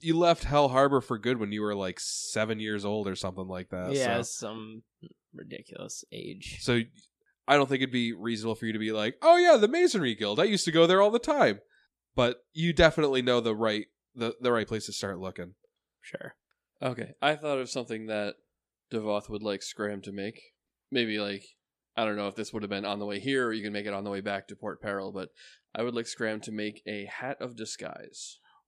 you left hell harbor for good when you were like seven years old or something like that yeah so. some ridiculous age so i don't think it'd be reasonable for you to be like oh yeah the masonry guild i used to go there all the time but you definitely know the right the, the right place to start looking sure okay i thought of something that devoth would like scram to make maybe like I don't know if this would have been on the way here, or you can make it on the way back to Port Peril. But I would like Scram to make a hat of disguise.